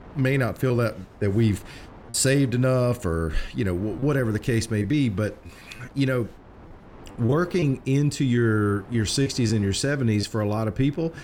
may not feel that that we've saved enough or you know w- whatever the case may be but you know working into your your 60s and your 70s for a lot of people